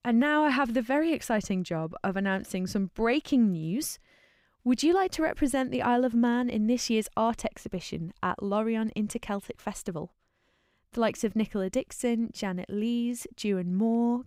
And now I have the very exciting job of announcing some breaking news. Would you like to represent the Isle of Man in this year's art exhibition at Lorion Interceltic Festival? The likes of Nicola Dixon, Janet Lees, Duane Moore,